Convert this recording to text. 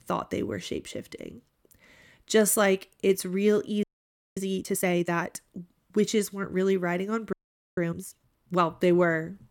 thought they were shape shifting. Just like it's real easy to say that witches weren't really riding on brooms. Well, they were